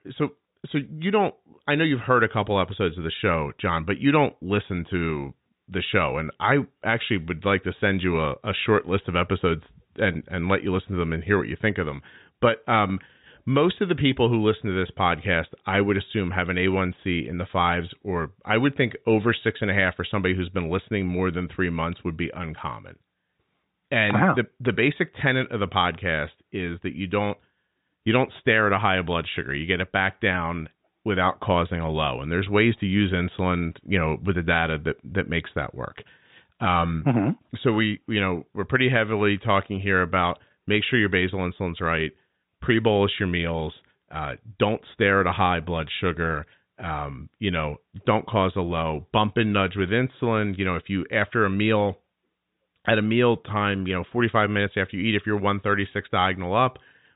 so so you don't i know you've heard a couple episodes of the show john but you don't listen to the show and i actually would like to send you a, a short list of episodes and and let you listen to them and hear what you think of them but um most of the people who listen to this podcast i would assume have an a1c in the fives or i would think over six and a half for somebody who's been listening more than three months would be uncommon and oh. the, the basic tenet of the podcast is that you don't you don't stare at a high blood sugar. You get it back down without causing a low. And there's ways to use insulin. You know, with the data that that makes that work. Um, mm-hmm. So we, you know, we're pretty heavily talking here about make sure your basal insulin's right, pre prebolish your meals, uh, don't stare at a high blood sugar. Um, you know, don't cause a low. Bump and nudge with insulin. You know, if you after a meal, at a meal time, you know, forty five minutes after you eat, if you're one thirty six diagonal up